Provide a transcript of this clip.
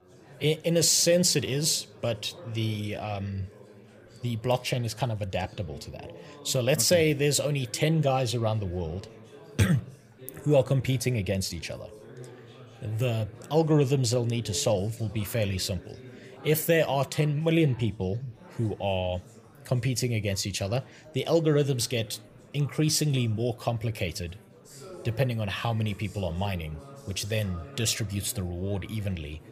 In, in a sense, it is, but the um, the blockchain is kind of adaptable to that. So let's okay. say there's only 10 guys around the world who are competing against each other. The algorithms they'll need to solve will be fairly simple. If there are 10 million people who are competing against each other, the algorithms get increasingly more complicated depending on how many people are mining, which then distributes the reward evenly